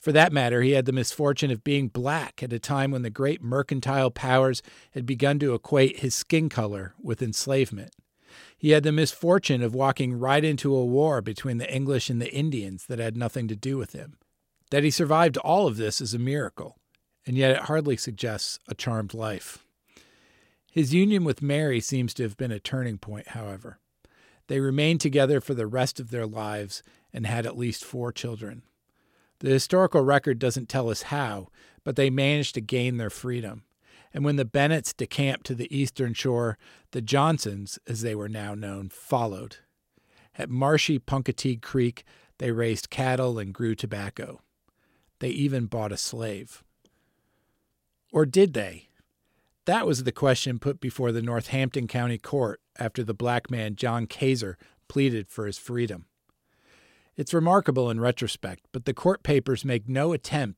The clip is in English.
For that matter, he had the misfortune of being black at a time when the great mercantile powers had begun to equate his skin color with enslavement. He had the misfortune of walking right into a war between the English and the Indians that had nothing to do with him. That he survived all of this is a miracle, and yet it hardly suggests a charmed life. His union with Mary seems to have been a turning point, however. They remained together for the rest of their lives and had at least four children. The historical record doesn't tell us how, but they managed to gain their freedom and when the bennetts decamped to the eastern shore the johnsons as they were now known followed at marshy Puncateague creek they raised cattle and grew tobacco they even bought a slave. or did they that was the question put before the northampton county court after the black man john kaiser pleaded for his freedom it's remarkable in retrospect but the court papers make no